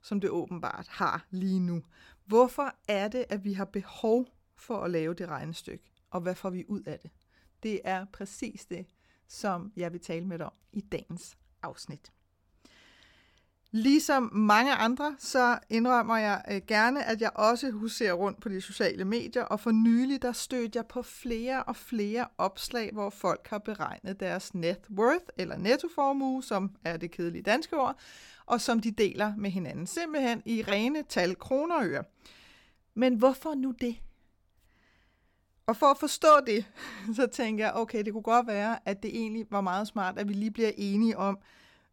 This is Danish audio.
som det åbenbart har lige nu. Hvorfor er det, at vi har behov for at lave det regnestykke, og hvad får vi ud af det? Det er præcis det, som jeg vil tale med dig om i dagens afsnit. Ligesom mange andre, så indrømmer jeg gerne, at jeg også husker rundt på de sociale medier, og for nylig, der stødte jeg på flere og flere opslag, hvor folk har beregnet deres net worth, eller nettoformue, som er det kedelige danske ord, og som de deler med hinanden simpelthen i rene tal kroner Men hvorfor nu det? Og for at forstå det, så tænker jeg, okay, det kunne godt være, at det egentlig var meget smart, at vi lige bliver enige om,